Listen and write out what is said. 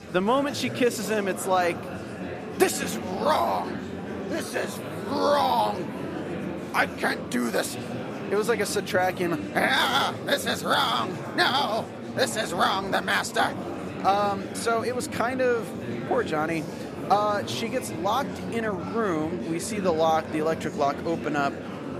the moment she kisses him, it's like, "This is wrong! This is wrong! I can't do this!" It was like a satrachium, Ah! This is wrong! No! This is wrong! The master. Um. So it was kind of poor Johnny. Uh, she gets locked in a room. We see the lock, the electric lock open up.